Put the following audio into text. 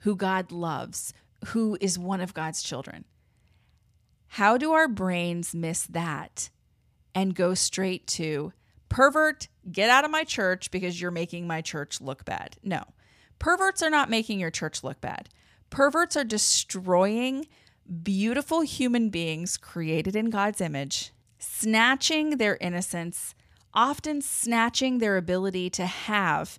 who God loves, who is one of God's children? How do our brains miss that and go straight to pervert, get out of my church because you're making my church look bad? No, perverts are not making your church look bad. Perverts are destroying beautiful human beings created in God's image, snatching their innocence, often snatching their ability to have